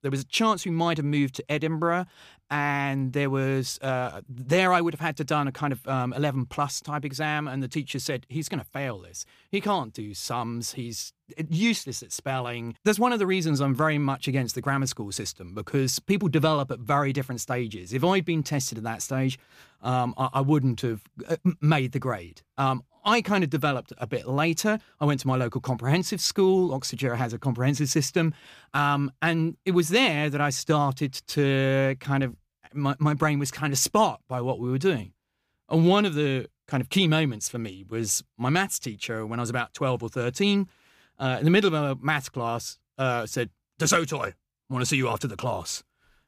there was a chance we might have moved to Edinburgh, and there was uh, there I would have had to done a kind of um, eleven plus type exam. And the teacher said, "He's going to fail this. He can't do sums. He's useless at spelling." That's one of the reasons I'm very much against the grammar school system because people develop at very different stages. If I'd been tested at that stage, um, I-, I wouldn't have made the grade. Um, I kind of developed a bit later. I went to my local comprehensive school. Oxfordshire has a comprehensive system, um, and it was there that I started to kind of. My, my brain was kind of sparked by what we were doing, and one of the kind of key moments for me was my maths teacher when I was about twelve or thirteen. Uh, in the middle of a maths class, uh, said Desoto, I want to see you after the class.